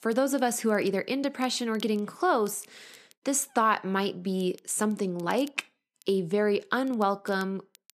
for those of us who are either in depression or getting close, this thought might be something like a very unwelcome,